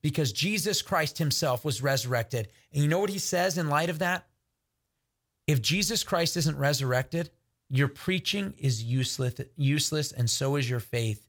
because Jesus Christ himself was resurrected. And you know what he says in light of that? If Jesus Christ isn't resurrected, your preaching is useless, useless and so is your faith.